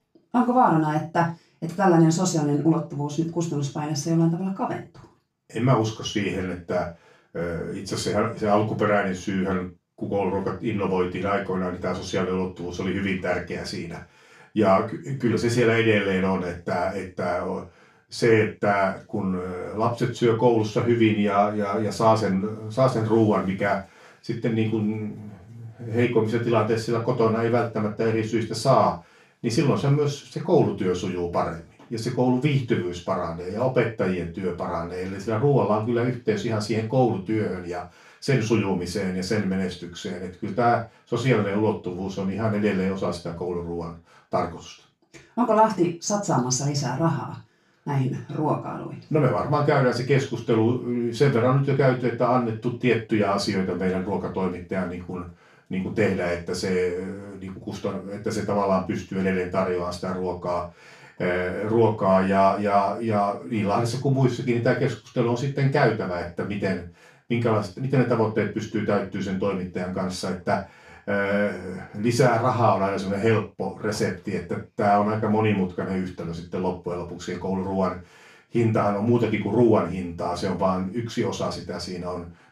Onko vaarana, että, että tällainen sosiaalinen ulottuvuus nyt kustannuspainessa jollain tavalla kaventuu? En mä usko siihen, että itse asiassa sehän, se alkuperäinen syyhän, kun kouluruokat innovoitiin aikoinaan, niin tämä sosiaalinen ulottuvuus oli hyvin tärkeä siinä. Ja kyllä se siellä edelleen on, että, että on, se, että kun lapset syö koulussa hyvin ja, ja, ja saa, sen, saa sen ruuan, mikä sitten niin tilanteissa sillä kotona ei välttämättä eri syistä saa, niin silloin se myös se koulutyö sujuu paremmin ja se koulu viihtyvyys paranee ja opettajien työ paranee. Eli sillä ruoalla on kyllä yhteys ihan siihen koulutyöhön ja sen sujumiseen ja sen menestykseen. Että kyllä tämä sosiaalinen ulottuvuus on ihan edelleen osa sitä kouluruoan tarkoitusta. Onko Lahti satsaamassa lisää rahaa näihin ruokailuihin? No me varmaan käydään se keskustelu. Sen verran on nyt jo käyty, että annettu tiettyjä asioita meidän ruokatoimittajan niin, kuin, niin kuin tehdä, että se, niin kustan, että se, tavallaan pystyy edelleen tarjoamaan sitä ruokaa. Eh, ruokaa ja, ja, ja, niin Lahdessa kuin muissakin, niin tämä keskustelu on sitten käytävä, että miten, miten ne tavoitteet pystyy täyttyä sen toimittajan kanssa, että ö, lisää rahaa on aina semmoinen helppo resepti, että tämä on aika monimutkainen yhtälö sitten loppujen lopuksi kouluruuan hintahan on muutakin kuin ruoan hintaa, se on vain yksi osa sitä. Siinä on